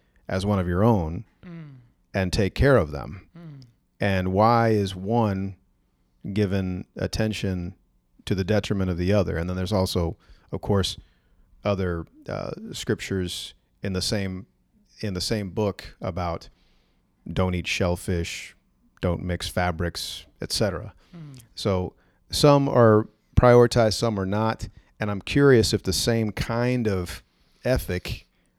as one of your own mm. and take care of them. Mm and why is one given attention to the detriment of the other? and then there's also, of course, other uh, scriptures in the, same, in the same book about don't eat shellfish, don't mix fabrics, etc. Mm. so some are prioritized, some are not. and i'm curious if the same kind of ethic